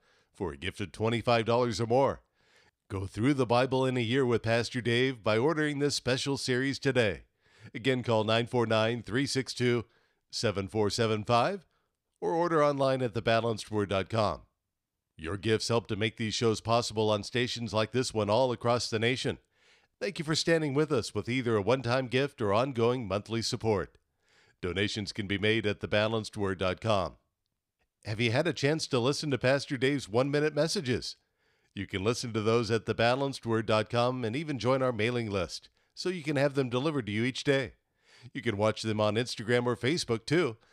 for a gift of $25 or more. Go through the Bible in a year with Pastor Dave by ordering this special series today. Again, call 949-362-7475 or order online at TheBalancedWord.com. Your gifts help to make these shows possible on stations like this one all across the nation. Thank you for standing with us with either a one-time gift or ongoing monthly support. Donations can be made at TheBalancedWord.com. Have you had a chance to listen to Pastor Dave's one-minute messages? You can listen to those at thebalancedword.com and even join our mailing list so you can have them delivered to you each day. You can watch them on Instagram or Facebook too